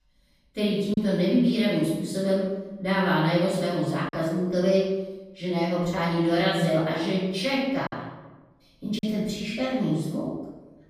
který tímto nevybíravým způsobem dává na jeho svému zákazníkovi, že na jeho přání dorazil a že čeká. Jenže ten příšerný zvuk